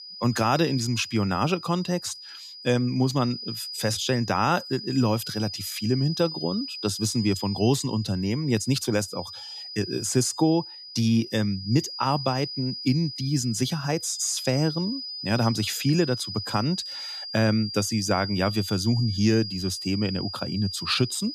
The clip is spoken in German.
Und gerade in diesem Spionage-Kontext, muss man feststellen, da läuft relativ viel im Hintergrund. Das wissen wir von großen Unternehmen, jetzt nicht zuletzt auch Cisco, die mitarbeiten in diesen Sicherheitssphären. Ja, da haben sich viele dazu bekannt, ähm, dass sie sagen, ja, wir versuchen hier die Systeme in der Ukraine zu schützen.